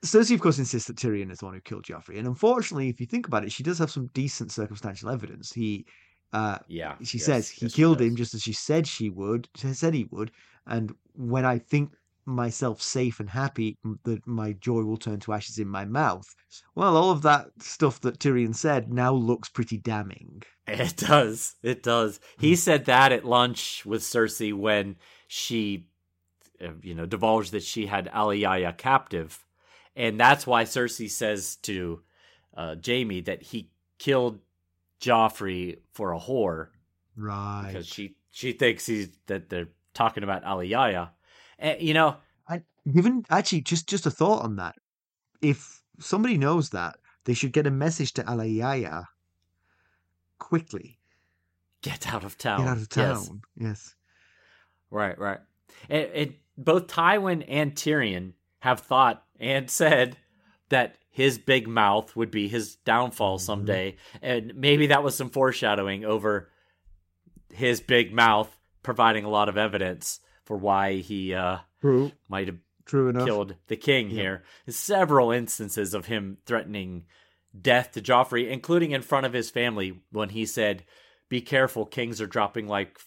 Cersei, of course, insists that Tyrion is the one who killed Joffrey, and unfortunately, if you think about it, she does have some decent circumstantial evidence. He, uh, yeah, she yes, says he yes, killed him just as she said she would she said he would. And when I think myself safe and happy, that my joy will turn to ashes in my mouth. Well, all of that stuff that Tyrion said now looks pretty damning. It does. It does. Hmm. He said that at lunch with Cersei when she, uh, you know, divulged that she had Aliaya captive. And that's why Cersei says to uh, Jamie that he killed Joffrey for a whore, right? Because she, she thinks he's that they're talking about Aliyah. you know, given actually just just a thought on that, if somebody knows that, they should get a message to Aliyah quickly. Get out of town. Get out of town. Yes. yes. Right. Right. And both Tywin and Tyrion have thought. And said that his big mouth would be his downfall someday. Mm-hmm. And maybe that was some foreshadowing over his big mouth providing a lot of evidence for why he uh, True. might have True killed the king yep. here. Several instances of him threatening death to Joffrey, including in front of his family, when he said, be careful! Kings are dropping like